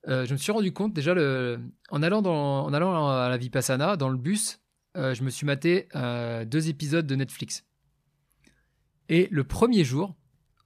je me suis rendu compte, déjà, le... en, allant dans, en allant à la Vipassana, dans le bus, euh, je me suis maté euh, deux épisodes de Netflix. Et le premier jour,